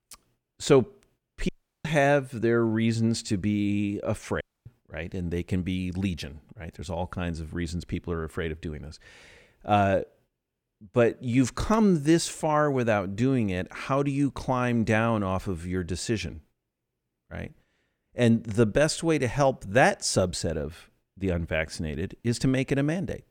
so people have their reasons to be afraid right and they can be legion right there's all kinds of reasons people are afraid of doing this uh but you've come this far without doing it how do you climb down off of your decision right and the best way to help that subset of the unvaccinated is to make it a mandate,